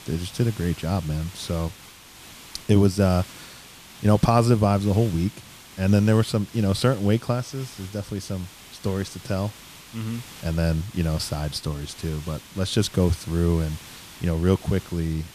they just did a great job man so it was, uh, you know, positive vibes the whole week. And then there were some, you know, certain weight classes. There's definitely some stories to tell. Mm-hmm. And then, you know, side stories too. But let's just go through and, you know, real quickly